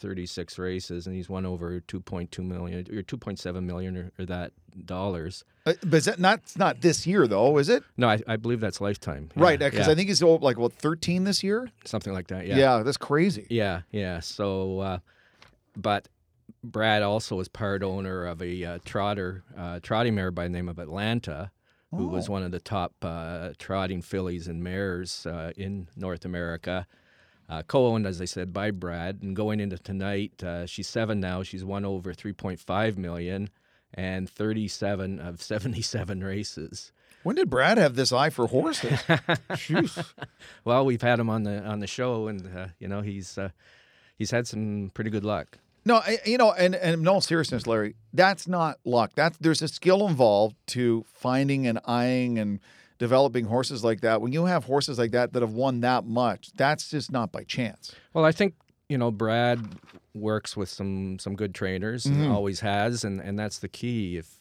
races, and he's won over 2.2 million or 2.7 million or, or that dollars. Uh, but is that not, not this year, though, is it? No, I, I believe that's lifetime. Yeah, right, because yeah. I think he's old, like what, 13 this year, something like that. Yeah, yeah, that's crazy. Yeah, yeah. So, uh, but Brad also is part owner of a uh, trotter, uh, trotting mare by the name of Atlanta. Who was one of the top uh, trotting fillies and mares uh, in North America? Uh, co-owned, as I said, by Brad, and going into tonight, uh, she's seven now. She's won over $3.5 million and 37 of seventy-seven races. When did Brad have this eye for horses? well, we've had him on the on the show, and uh, you know he's uh, he's had some pretty good luck. No, I, you know, and and no seriousness, Larry. That's not luck. That there's a skill involved to finding and eyeing and developing horses like that. When you have horses like that that have won that much, that's just not by chance. Well, I think you know, Brad works with some some good trainers, and mm-hmm. always has, and, and that's the key. If